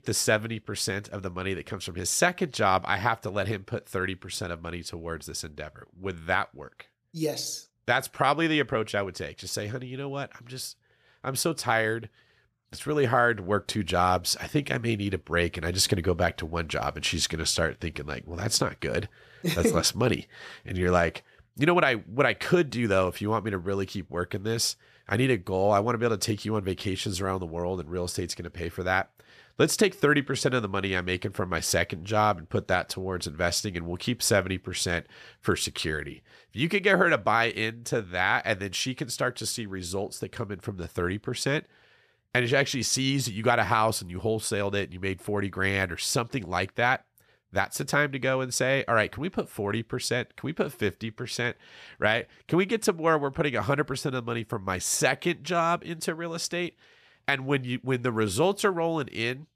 the 70% of the money that comes from his second job, I have to let him put 30% of money towards this endeavor. Would that work? Yes. That's probably the approach I would take. Just say, honey, you know what? I'm just, I'm so tired. It's really hard to work two jobs. I think I may need a break, and I'm just gonna go back to one job and she's gonna start thinking like, well, that's not good. That's less money. And you're like, you know what i what I could do though, if you want me to really keep working this, I need a goal. I want to be able to take you on vacations around the world and real estate's gonna pay for that. Let's take thirty percent of the money I'm making from my second job and put that towards investing and we'll keep seventy percent for security. If you could get her to buy into that and then she can start to see results that come in from the thirty percent. And she actually sees that you got a house and you wholesaled it and you made forty grand or something like that, that's the time to go and say, All right, can we put forty percent? Can we put fifty percent? Right? Can we get to where we're putting hundred percent of the money from my second job into real estate? And when you when the results are rolling in,